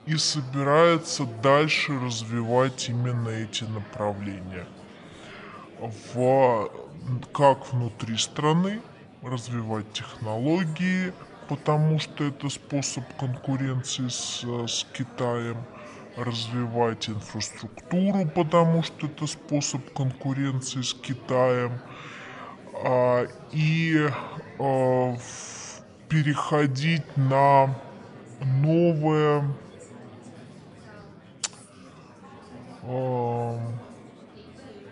и собирается дальше развивать именно эти направления. В, как внутри страны, развивать технологии, потому что это способ конкуренции с, с Китаем, развивать инфраструктуру, потому что это способ конкуренции с Китаем, и переходить на...